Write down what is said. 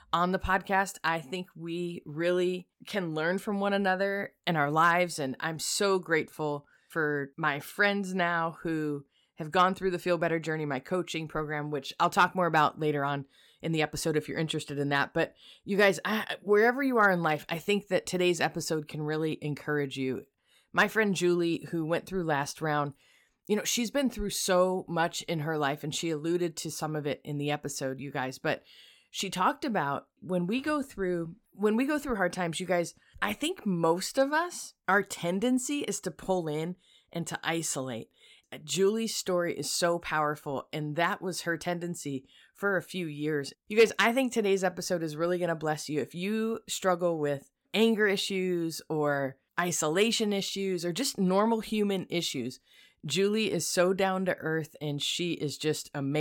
on the podcast. I think we really can learn from one another in our lives and I'm so grateful for my friends now who have gone through the feel better journey my coaching program which i'll talk more about later on in the episode if you're interested in that but you guys I, wherever you are in life i think that today's episode can really encourage you my friend julie who went through last round you know she's been through so much in her life and she alluded to some of it in the episode you guys but she talked about when we go through when we go through hard times you guys i think most of us our tendency is to pull in and to isolate Julie's story is so powerful, and that was her tendency for a few years. You guys, I think today's episode is really going to bless you. If you struggle with anger issues or isolation issues or just normal human issues, Julie is so down to earth and she is just